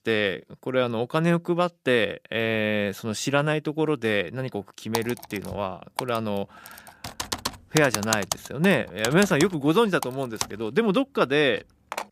てこれのお金を配って、えー、その知らないところで何かを決めるっていうのはこれあの。フェアじゃないですよね皆さんよくご存知だと思うんですけどでもどっかで